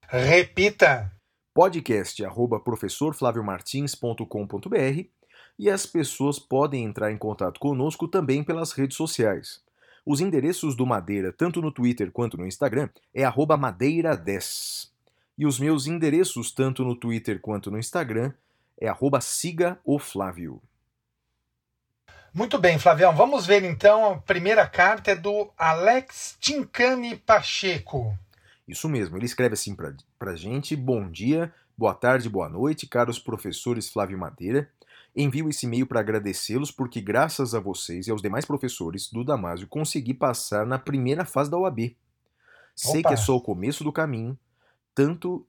Repita! podcast.professorflaviomartins.com.br E as pessoas podem entrar em contato conosco também pelas redes sociais. Os endereços do Madeira, tanto no Twitter quanto no Instagram, é Madeira 10. E os meus endereços, tanto no Twitter quanto no Instagram, é arroba Siga o Flávio. Muito bem, Flavião, vamos ver então a primeira carta é do Alex Tincani Pacheco. Isso mesmo, ele escreve assim para a gente. Bom dia, boa tarde, boa noite, caros professores Flávio Madeira. Envio esse e-mail para agradecê-los, porque, graças a vocês e aos demais professores do Damásio, consegui passar na primeira fase da UAB. Opa. Sei que é só o começo do caminho, tanto